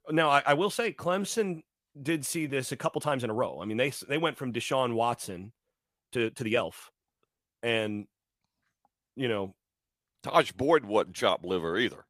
now I, I will say Clemson did see this a couple times in a row. I mean, they they went from Deshaun Watson. To to the elf, and you know, Taj Boyd wasn't chop liver either.